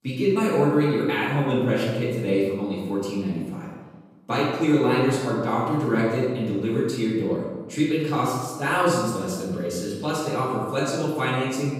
Begin by ordering your at home impression kit today for only $14.95. Bite Clear Liners are doctor directed and delivered to your door. Treatment costs thousands less than braces. Plus, they offer flexible financing,